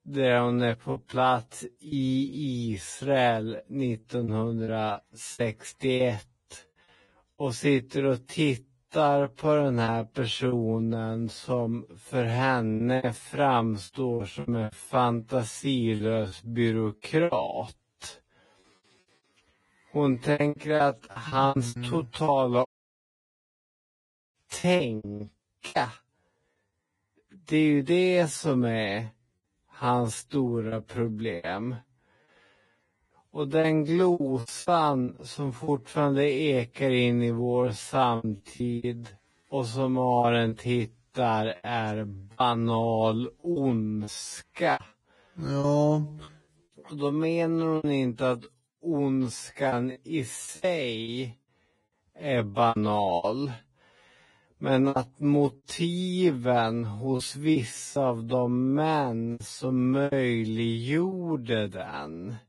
där hon är på plats i Israel 1961 och sitter och tittar på den här personen som för henne framstår som en fantasilös byråkrat. Hon tänker att hans mm. totala tänka, det är ju det som är hans stora problem. Och den glosan som fortfarande ekar in i vår samtid och som Arendt hittar är banal ondska. Ja. Och då menar hon inte att onskan i sig är banal men att motiven hos vissa av de män som möjliggjorde den